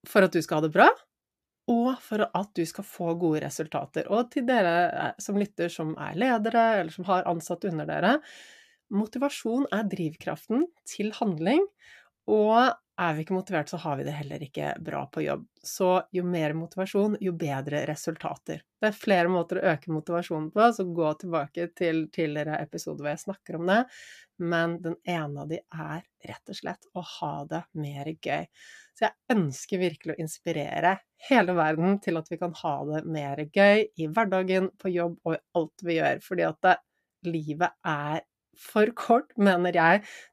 for at du skal ha det bra, og for at du skal få gode resultater. Og til dere som lytter, som er ledere eller som har ansatt under dere Motivasjon er drivkraften til handling. Og er vi ikke motivert, så har vi det heller ikke bra på jobb. Så jo mer motivasjon, jo bedre resultater. Det er flere måter å øke motivasjonen på, så gå tilbake til tidligere episoder hvor jeg snakker om det, men den ene av dem er rett og slett å ha det mer gøy. Så jeg ønsker virkelig å inspirere hele verden til at vi kan ha det mer gøy i hverdagen, på jobb og i alt vi gjør, Fordi at det, livet er for kort, mener jeg,